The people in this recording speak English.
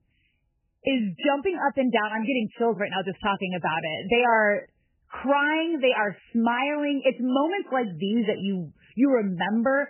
is jumping up and down. I'm getting chills right now just talking about it. They are crying they are smiling it's moments like these that you you remember